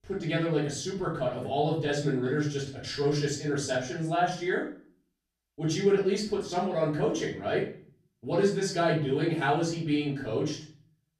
put together like a supercut of all of Desmond Ritter's just atrocious interceptions last year, which you would at least put somewhat on coaching, right? What is this guy doing? How is he being coached?